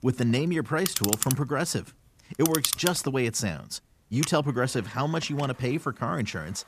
with the Name Your Price tool from Progressive. It works just the way it sounds. You tell Progressive how much you want to pay for car insurance,